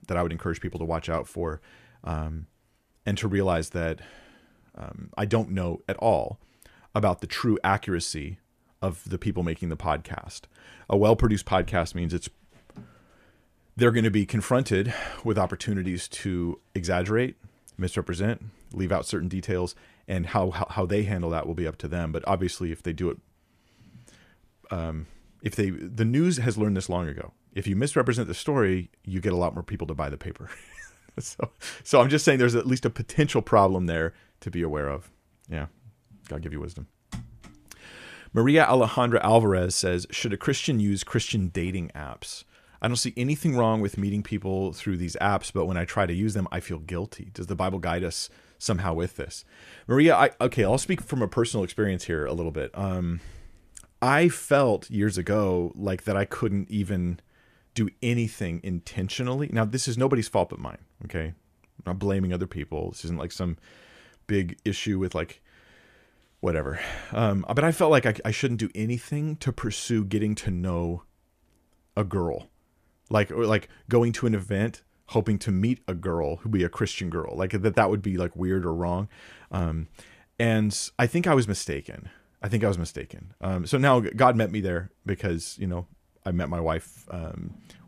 that I would encourage people to watch out for, um, and to realize that um, I don't know at all about the true accuracy of the people making the podcast. A well-produced podcast means it's they're going to be confronted with opportunities to exaggerate, misrepresent, leave out certain details, and how how they handle that will be up to them. But obviously, if they do it, um, if they the news has learned this long ago. If you misrepresent the story, you get a lot more people to buy the paper. so so I'm just saying there's at least a potential problem there to be aware of. Yeah. God give you wisdom. Maria Alejandra Alvarez says, Should a Christian use Christian dating apps? I don't see anything wrong with meeting people through these apps, but when I try to use them, I feel guilty. Does the Bible guide us somehow with this? Maria, I okay, I'll speak from a personal experience here a little bit. Um I felt years ago like that I couldn't even do anything intentionally now this is nobody's fault but mine okay I'm not blaming other people this isn't like some big issue with like whatever um but i felt like i, I shouldn't do anything to pursue getting to know a girl like or like going to an event hoping to meet a girl who'd be a christian girl like that that would be like weird or wrong um and i think i was mistaken i think i was mistaken um so now god met me there because you know I met my wife um,